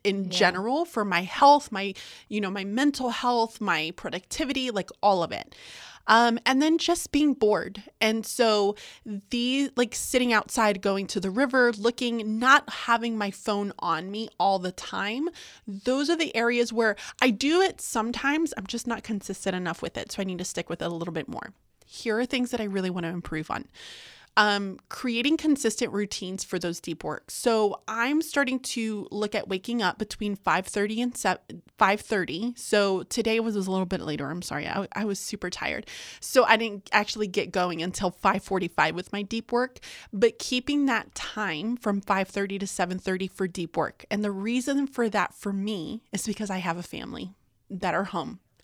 in general yeah. for my health my you know my mental health my productivity like all of it um, and then just being bored. And so, the like sitting outside, going to the river, looking, not having my phone on me all the time, those are the areas where I do it sometimes. I'm just not consistent enough with it. So, I need to stick with it a little bit more. Here are things that I really want to improve on. Um, creating consistent routines for those deep work. So I'm starting to look at waking up between 5:30 and 5:30. So today was, was a little bit later. I'm sorry, I, I was super tired, so I didn't actually get going until 5:45 with my deep work. But keeping that time from 5:30 to 7:30 for deep work, and the reason for that for me is because I have a family that are home.